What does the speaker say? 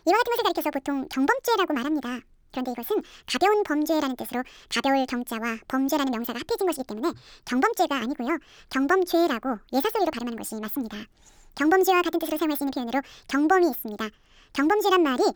이와 같은 것을 가리켜서 보통 경범죄라고 말합니다. 그런데 이것은 가벼운 범죄라는 뜻으로 가벼울 경자와 범죄라는 명사가 합해진 것이기 때문에 경범죄가 아니고요. 경범죄라고 예사소리로 발음하는 것이 맞습니다. 경범죄와 같은 뜻으로 사용할 수 있는 표현으로 경범이 있습니다. 경범죄란 말이